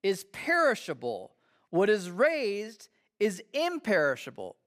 is perishable what is raised is imperishable